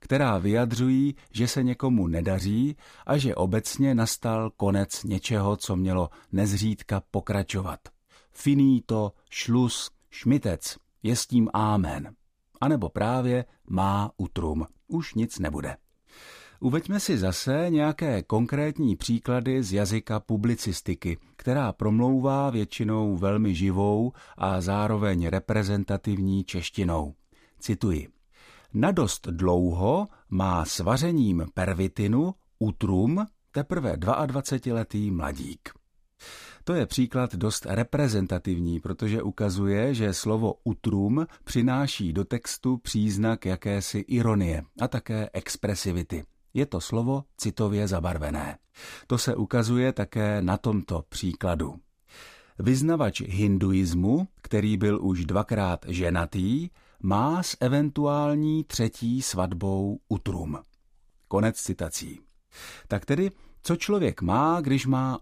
která vyjadřují, že se někomu nedaří a že obecně nastal konec něčeho, co mělo nezřídka pokračovat. Finí to šlus šmitec, je s tím ámen. A nebo právě má utrum, už nic nebude. Uveďme si zase nějaké konkrétní příklady z jazyka publicistiky, která promlouvá většinou velmi živou a zároveň reprezentativní češtinou. Cituji: Na dost dlouho má svařením pervitinu utrum teprve 22-letý mladík. To je příklad dost reprezentativní, protože ukazuje, že slovo utrum přináší do textu příznak jakési ironie a také expresivity. Je to slovo citově zabarvené. To se ukazuje také na tomto příkladu. Vyznavač hinduismu, který byl už dvakrát ženatý, má s eventuální třetí svatbou utrum. Konec citací. Tak tedy, co člověk má, když má